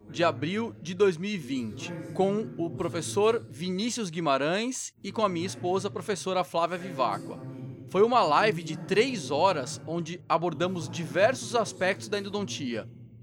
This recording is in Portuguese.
de abril de 2020, com o professor Vinícius Guimarães e com a minha esposa, a professora Flávia Vivacqua. Foi uma live de três horas onde abordamos diversos aspectos da endodontia.